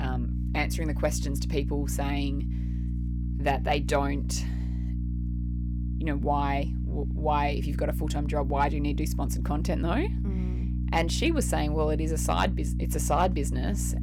um, answering the questions to people saying that they don't, you know, why, why if you've got a full time job, why do you need to do sponsored content though? Mm. And she was saying, well, it is a side business, it's a side business,